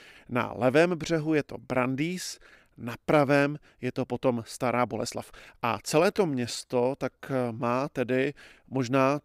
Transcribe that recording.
Na levém břehu je to Brandýs, na pravém je to potom Stará Boleslav. A celé to město tak má tedy možná